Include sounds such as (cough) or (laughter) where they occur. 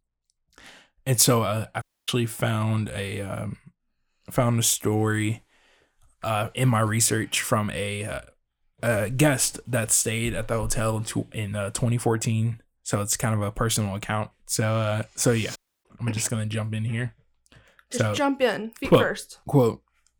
and so uh, i've actually found a um, found a story uh, in my research from a, uh, a guest that stayed at the hotel in, in uh, 2014 so it's kind of a personal account so uh, so yeah (laughs) i'm just gonna jump in here just so, jump in be first quote